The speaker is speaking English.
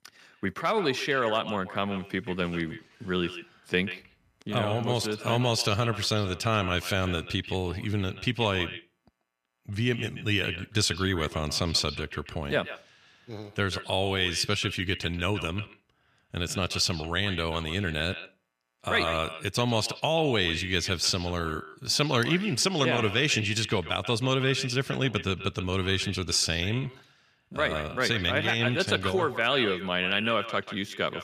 we probably share a lot more in common with people than we really think you oh, know, almost almost 100% of the time i found that people even the people i Vehemently agree, disagree with on some subject or point. Yeah, mm-hmm. there's always, especially if you get to know them, and it's not just some rando on the internet. Right, uh, it's almost always you guys have similar, similar, even similar yeah. motivations. You just go about those motivations differently, but the but the motivations are the same. Right, uh, right. Same end game. Ha- that's a core goal. value of mine, and I know I've talked to you, Scott,